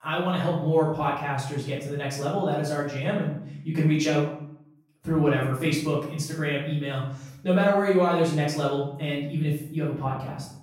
I want to help more podcasters get to the next level. That is our jam. And you can reach out through whatever, Facebook, Instagram, email. No matter where you are, there's a next level. And even if you have a podcast,